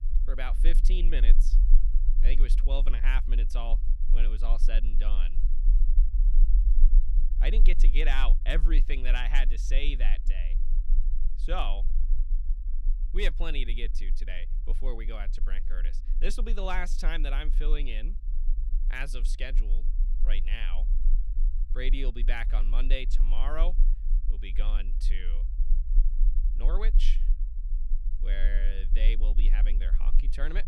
for about 15 minutes i think it was 12 and a half minutes all when it was all said and done i didn't get to get out everything that i had to say that day so we have plenty to get to today before we go out to brent curtis this will be the last time that i'm filling in as of scheduled right now Brady will be back on Monday. Tomorrow we'll be going to Norwich where they will be having their hockey